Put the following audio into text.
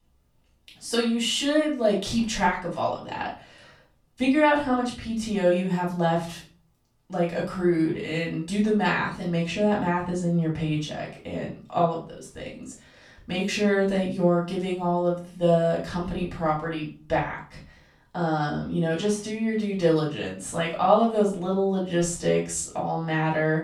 so you should like keep track of all of that figure out how much pto you have left like accrued and do the math and make sure that math is in your paycheck and all of those things make sure that you're giving all of the company property back um, you know just do your due diligence like all of those little logistics all matter